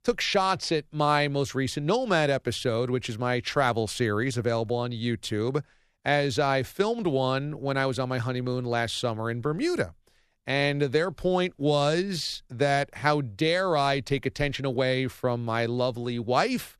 took shots at my most recent nomad episode which is my travel series available on youtube as i filmed one when i was on my honeymoon last summer in bermuda and their point was that how dare i take attention away from my lovely wife